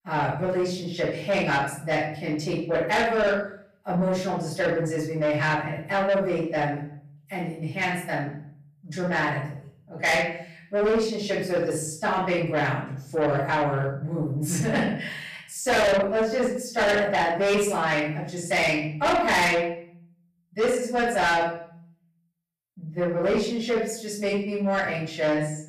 relationship hangups that can take whatever emotional disturbances we may have and elevate them and enhance them dramatically. Okay. Relationships are the stomping ground for our wounds. so let's just start at that baseline of just saying, okay, this is what's up. The relationships just make me more anxious.